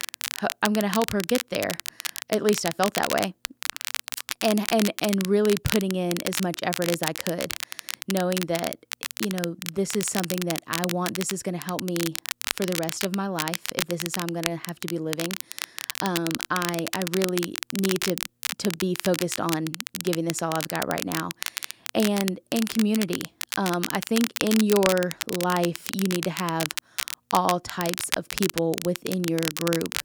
I'm gonna help her get there. At least I felt that way. And and and really putting in as much effort as I could, knowing that you know this is something that I want. This is going to help me for the rest of my life. If this is how I'm going to have to be living, um, I I really need to to be focused on giving this all I've got right now. And in community, um, I think in your life you need to have all types of people within your group